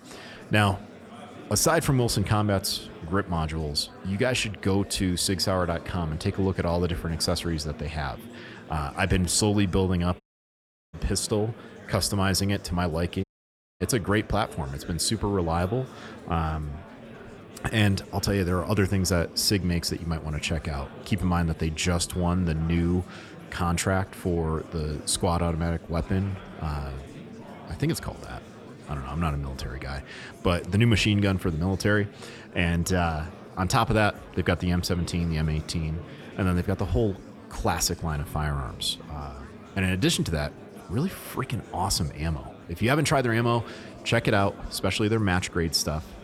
now Aside from Wilson Combat's grip modules, you guys should go to SigSauer.com and take a look at all the different accessories that they have. Uh, I've been solely building up pistol, customizing it to my liking, it's a great platform. It's been super reliable. Um, and I'll tell you, there are other things that Sig makes that you might want to check out. Keep in mind that they just won the new contract for the squad automatic weapon, uh, I think it's called that. I don't know, I'm not a military guy, but the new machine gun for the military. And uh, on top of that, they've got the M17, the M18, and then they've got the whole classic line of firearms. Uh, and in addition to that, really freaking awesome ammo. If you haven't tried their ammo, check it out, especially their match grade stuff.